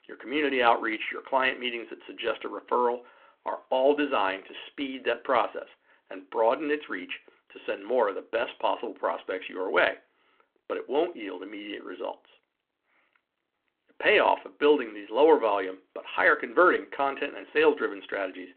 your community outreach, your client meetings that suggest a referral are all designed to speed that process and broaden its reach to send more of the best possible prospects your way. But it won't yield immediate results. The payoff of building these lower volume, but higher converting content and sales-driven strategies